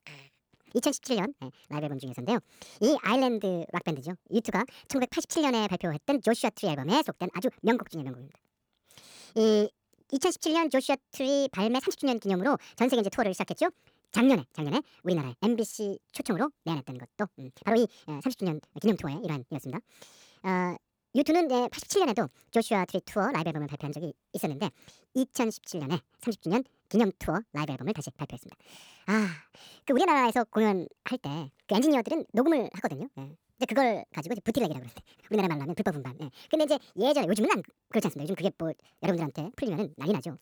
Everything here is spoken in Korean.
2017년 라이브 앨범 중에서인데요. 이 아일랜드 락 밴드죠, 유투가 1987년에 발표했던 조슈아 트리 앨범에 속된 아주 명곡 중에 명곡입니다. 이 2017년 조슈아 트리 발매 30주년 기념으로 전 세계 이제 투어를 시작했죠. 작년에 작년에 우리나라의 MBC 초청으로 내한했던 것. 또, 음, 바로 이 에, 30주년 기념 투어의 일환 이었습니다. 유투는 어, 예, 87년에도 조슈아 트리 투어 라이브 앨범을 발표한 적이 있었는데 2017년에 30주년 기념 투어 라이브 앨범을 다시 발표했습니다. 아그 우리나라에서 공연할 때그 엔지니어들은 녹음을 하거든요. 예. 이제 그걸 가지고 이제 부틸렉이라고 그러는데. 우리나라 말로 하면 불법 음반. 예. 근데 이제 예전에, 요즘은 안 그렇지 않습니다. 요즘 그게 뭐 여러분들한테 풀리면은 난리 나죠.